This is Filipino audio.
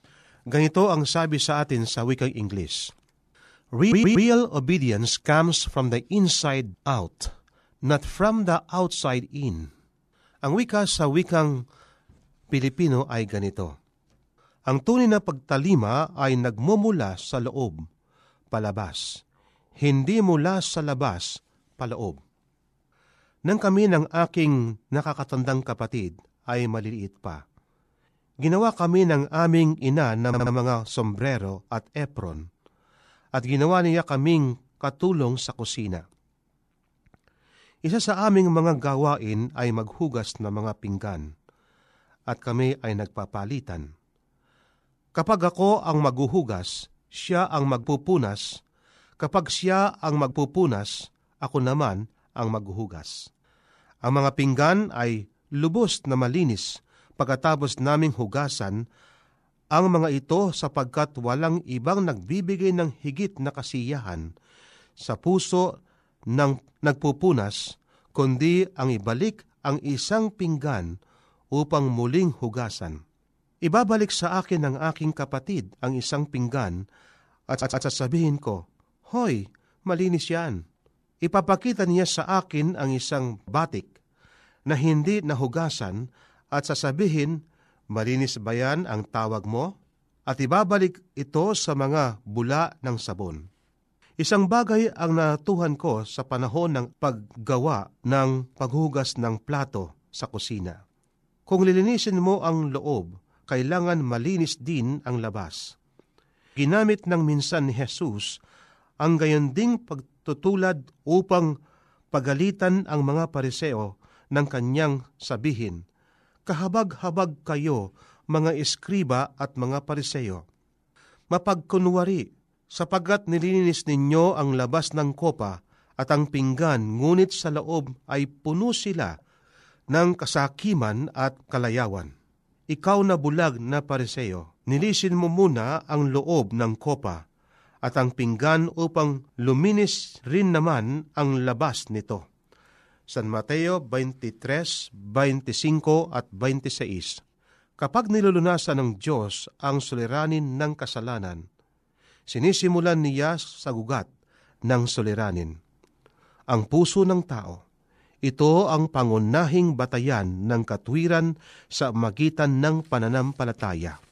Ganito ang sabi sa atin sa wikang Ingles. Real obedience comes from the inside out not from the outside in. Ang wika sa wikang Pilipino ay ganito. Ang tunay na pagtalima ay nagmumula sa loob, palabas, hindi mula sa labas, paloob. Nang kami ng aking nakakatandang kapatid ay maliliit pa. Ginawa kami ng aming ina na mga sombrero at apron at ginawa niya kaming katulong sa kusina. Isa sa aming mga gawain ay maghugas ng mga pinggan at kami ay nagpapalitan. Kapag ako ang maghuhugas, siya ang magpupunas. Kapag siya ang magpupunas, ako naman ang maghuhugas. Ang mga pinggan ay lubos na malinis pagkatapos naming hugasan ang mga ito sapagkat walang ibang nagbibigay ng higit na kasiyahan sa puso nang nagpupunas kundi ang ibalik ang isang pinggan upang muling hugasan ibabalik sa akin ng aking kapatid ang isang pinggan at sasabihin ko hoy malinis 'yan ipapakita niya sa akin ang isang batik na hindi na hugasan at sasabihin malinis bayan ang tawag mo at ibabalik ito sa mga bula ng sabon Isang bagay ang natuhan ko sa panahon ng paggawa ng paghugas ng plato sa kusina. Kung lilinisin mo ang loob, kailangan malinis din ang labas. Ginamit ng minsan ni Jesus ang gayon ding pagtutulad upang pagalitan ang mga pariseo ng kanyang sabihin, Kahabag-habag kayo, mga eskriba at mga pariseo. Mapagkunwari sapagat nilinis ninyo ang labas ng kopa at ang pinggan, ngunit sa loob ay puno sila ng kasakiman at kalayawan. Ikaw na bulag na pareseyo, nilisin mo muna ang loob ng kopa at ang pinggan upang luminis rin naman ang labas nito. San Mateo 23, 25 at 26 Kapag nilulunasan ng Diyos ang suliranin ng kasalanan, sinisimulan niya sa gugat ng soleranin. Ang puso ng tao, ito ang pangunahing batayan ng katwiran sa magitan ng pananampalataya.